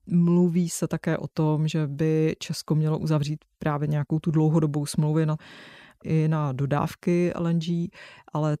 mluví se také o tom, že by Česko mělo uzavřít právě nějakou tu dlouhodobou smlouvu na, i na dodávky LNG. Ale